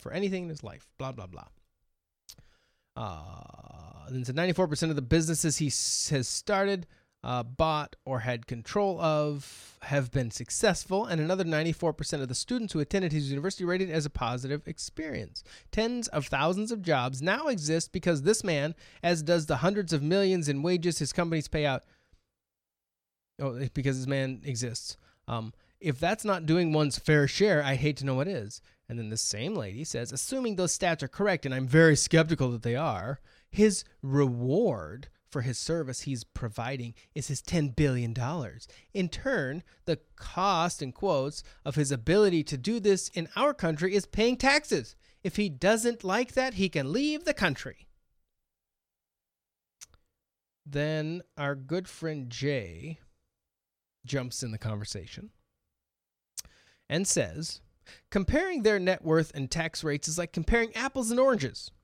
for anything in his life, blah, blah, blah. Then uh, said, 94% of the businesses he s- has started uh, bought or had control of, have been successful, and another 94% of the students who attended his university rated it as a positive experience. Tens of thousands of jobs now exist because this man, as does the hundreds of millions in wages his companies pay out, oh, because this man exists. Um, if that's not doing one's fair share, I hate to know what is. And then the same lady says, assuming those stats are correct, and I'm very skeptical that they are, his reward, for his service he's providing is his 10 billion dollars. In turn, the cost in quotes of his ability to do this in our country is paying taxes. If he doesn't like that, he can leave the country. Then our good friend Jay jumps in the conversation and says, comparing their net worth and tax rates is like comparing apples and oranges.